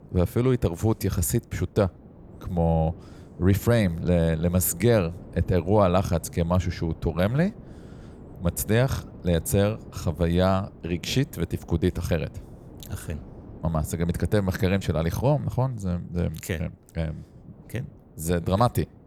ואפילו התערבות יחסית פשוטה, כמו Refrain, למסגר את אירוע הלחץ כמשהו שהוא תורם לי, מצליח לייצר חוויה רגשית ותפקודית אחרת. אכן. ממש. זה גם מתכתב במחקרים של הלכרום, נכון? זה, זה, כן. זה, כן. זה דרמטי.